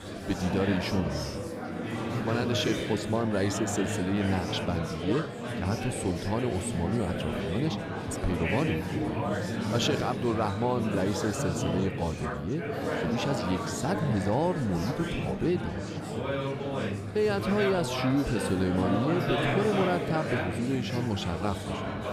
به دیدار ایشون اومدن مانند شیخ عثمان رئیس سلسله نقش بندیه که حتی سلطان عثمانی و اطرافیانش از پیروان او بودند و شیخ عبدالرحمن رئیس سلسله قادریه که بیش از یک هزار مرید و تابع داشت هیئت‌های از شیوخ سلیمانیه به طور مرتب به حضور ایشان مشرف می شدن.